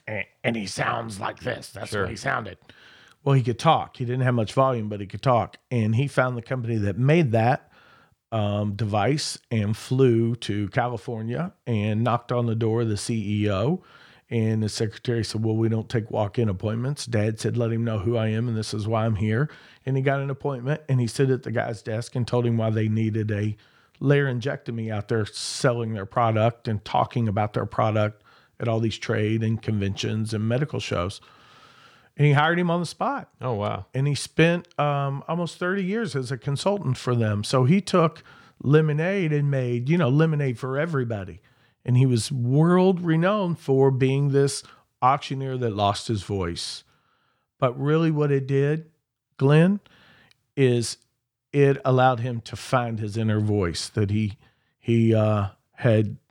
And he sounds like this. That's sure. what he sounded. Well, he could talk. He didn't have much volume, but he could talk. And he found the company that made that um device and flew to California and knocked on the door of the CEO and the secretary said, Well, we don't take walk-in appointments. Dad said, let him know who I am and this is why I'm here. And he got an appointment and he stood at the guy's desk and told him why they needed a layer injectomy out there selling their product and talking about their product at all these trade and conventions and medical shows. And he hired him on the spot. Oh, wow. And he spent um, almost 30 years as a consultant for them. So he took lemonade and made, you know, lemonade for everybody. And he was world renowned for being this auctioneer that lost his voice. But really, what it did, Glenn, is it allowed him to find his inner voice that he, he uh, had